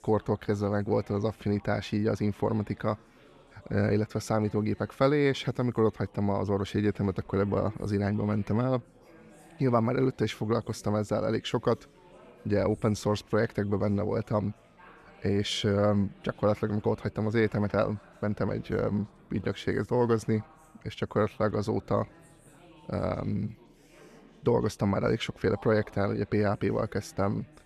kezdve meg volt az affinitás így az informatika, uh, illetve a számítógépek felé, és hát amikor ott hagytam az orvosi egyetemet, akkor ebbe az irányba mentem el. Nyilván már előtte is foglalkoztam ezzel elég sokat, ugye open source projektekben benne voltam, és uh, gyakorlatilag amikor ott hagytam az egyetemet, elmentem egy um, ügynökséghez dolgozni, és gyakorlatilag azóta um, Dolgoztam már elég sokféle projekten, ugye PHP-val kezdtem,